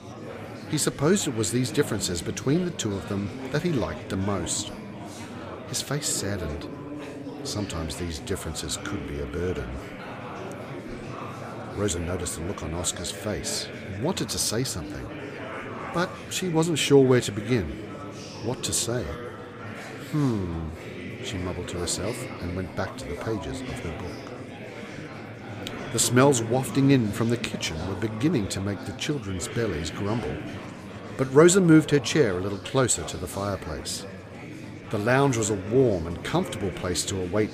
he supposed it was these differences between the two of them that he liked the most his face saddened sometimes these differences could be a burden Rosa noticed the look on Oscar's face and wanted to say something, but she wasn't sure where to begin, what to say. "Hmm," she mumbled to herself and went back to the pages of her book. The smells wafting in from the kitchen were beginning to make the children's bellies grumble, but Rosa moved her chair a little closer to the fireplace. The lounge was a warm and comfortable place to await